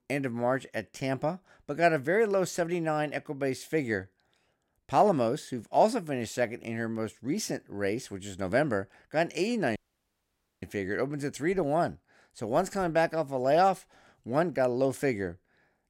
end of March at Tampa, but got a very low seventy nine Echo Base figure. Palamos, who've also finished second in her most recent race, which is November, got an eighty-nine figure, it opens at three to one. So one's coming back off a layoff, one got a low figure.